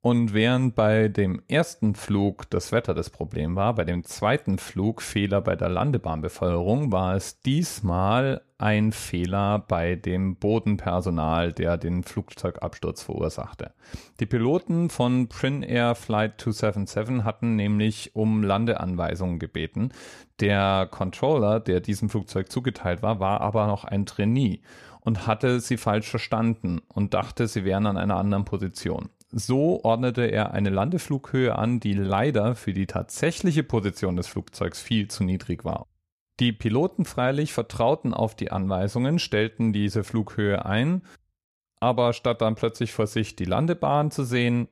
Und während bei dem ersten Flug das Wetter das Problem war, bei dem zweiten Flug Fehler bei der Landebahnbefeuerung, war es diesmal ein Fehler bei dem Bodenpersonal, der den Flugzeugabsturz verursachte. Die Piloten von Prin Air Flight 277 hatten nämlich um Landeanweisungen gebeten. Der Controller, der diesem Flugzeug zugeteilt war, war aber noch ein Trainee und hatte sie falsch verstanden und dachte, sie wären an einer anderen Position. So ordnete er eine Landeflughöhe an, die leider für die tatsächliche Position des Flugzeugs viel zu niedrig war. Die Piloten, freilich, vertrauten auf die Anweisungen, stellten diese Flughöhe ein, aber statt dann plötzlich vor sich die Landebahn zu sehen,